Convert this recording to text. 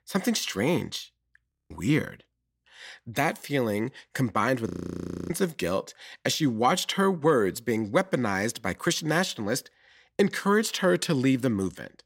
something strange weird. That feeling combined with sense of guilt as she watched her words being weaponized by Christian nationalists. Encouraged her to leave the movement.